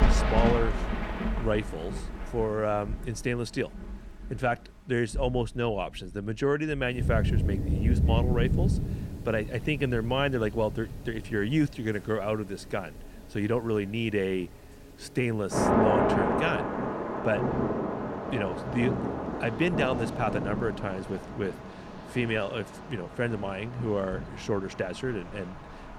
smaller rifles for um, in stainless steel in fact, there's almost no options. The majority of the manufacturers make youth model rifles, but I, I think in their mind they're like, well, they're, they're, if you're a youth, you're going to grow out of this gun, so you don't really need a stainless long term gun. But you know, the, I've been down this path a number of times with with female, uh, f- you know, friends of mine who are shorter statured, and, and